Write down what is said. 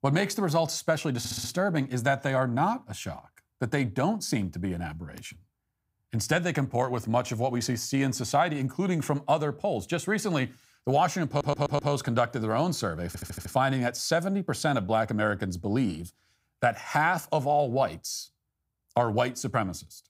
What makes the results especially disturbing is that they are not a shock, that they don't seem to be an aberration. Instead, they comport with much of what we see, see in society, including from other polls. Just recently, the Washington Post conducted their own survey, finding that 70% of black Americans believe that half of all whites are white